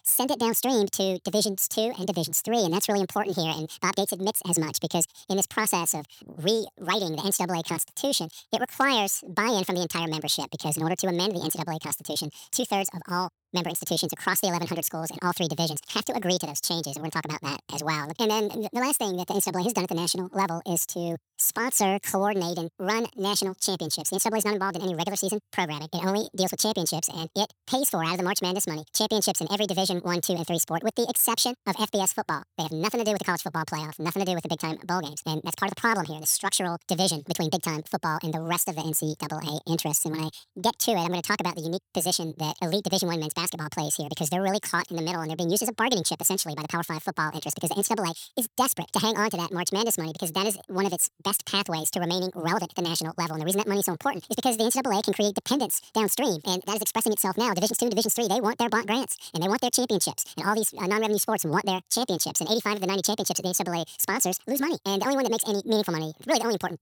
send it downstream to divisions two and divisions three. And that's really important here. And Bob Gates admits as much because in this process of rewriting the NCAA Constitution, it requires buy in from the entire membership because in order to amend the NCAA Constitution, two thirds of all Member institutions across the eleven hundred schools in all three divisions have to agree to those changes, and we're going to talk about that as well. And then the last thing that the NCAA has done at the national level is to sponsor, coordinate, and run national championships. The NCAA is not involved in any regular season programming; it only deals with championships, and it. Pays for out of the March Madness money championships in every division one, two, and three sport, with the exception of FBS football. They have nothing to do with the college football playoff, nothing to do with the big time bowl games, and that's part of the problem here—the structural division between big time football and the rest of the NCAA interests. And when I get to it, I'm going to talk about the unique position that elite division 1 men's basketball plays here because they're really caught in the middle and they're being used as a bargaining chip essentially by the power 5 football interest because the NCAA is desperate to hang on to that March Madness money because that is one of its best pathways to remaining relevant at the national level. and the reason that money is so important is because the ncaa can create dependence downstream. and that is expressing itself now. divisions two and divisions three, they want their block grant grants. and they want their championships. and all these uh, non-revenue sports want their championships. and 85 of the 90 championships that the ncaa sponsors lose money. and the only one that makes any meaningful money, really the only important